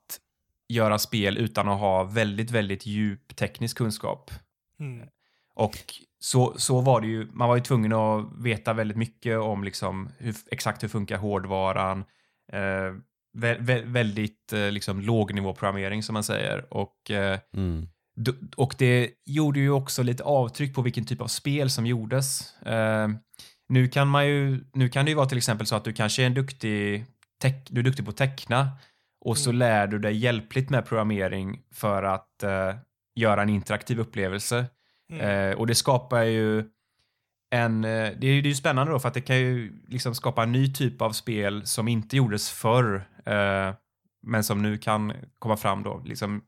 göra spel utan att ha väldigt, väldigt djup teknisk kunskap. Mm. Och så, så var det ju, man var ju tvungen att veta väldigt mycket om liksom hur, exakt hur funkar hårdvaran. Eh, Vä- vä- väldigt eh, liksom, låg nivå programmering som man säger. Och, eh, mm. du- och det gjorde ju också lite avtryck på vilken typ av spel som gjordes. Eh, nu, kan man ju, nu kan det ju vara till exempel så att du kanske är, en duktig, teck- du är duktig på att teckna och mm. så lär du dig hjälpligt med programmering för att eh, göra en interaktiv upplevelse. Mm. Eh, och det skapar ju en, eh, det, är, det är ju spännande då för att det kan ju liksom skapa en ny typ av spel som inte gjordes förr men som nu kan komma fram då, liksom